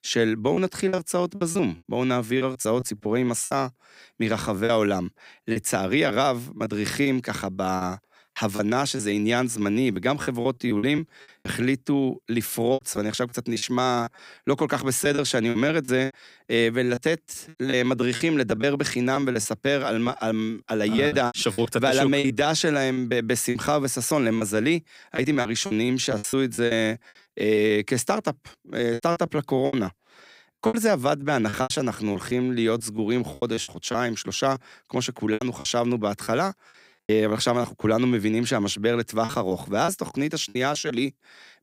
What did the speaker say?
של בואו נתחיל הרצאות בזום בואו נעביר הרצאות סיפורי מסע מרחבי העולם לצערי הרב מדריכים ככה ב... הבנה שזה עניין זמני וגם חברות טיולים החליטו לפרוץ ואני עכשיו קצת נשמע לא כל כך בסדר שאני אומר את זה ולתת למדריכים לדבר בחינם ולספר על, על, על הידע ועל שוק. המידע שלהם בשמחה ובששון למזלי הייתי מהראשונים שעשו את זה כסטארט-אפ סטארט-אפ לקורונה. כל זה עבד בהנחה שאנחנו הולכים להיות סגורים חודש חודשיים שלושה כמו שכולנו חשבנו בהתחלה. אבל עכשיו אנחנו כולנו מבינים שהמשבר לטווח ארוך, ואז תוכנית השנייה שלי,